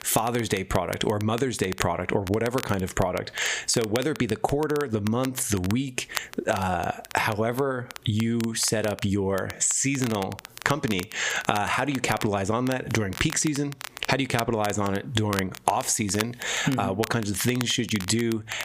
Father's Day product or Mother's Day product or whatever kind of product. So whether it be the quarter, the month, the week, uh, however, you set up your seasonal company. Uh, how do you capitalize on that during peak season? How do you capitalize on it during off season? Mm-hmm. Uh, what kinds of things should you do?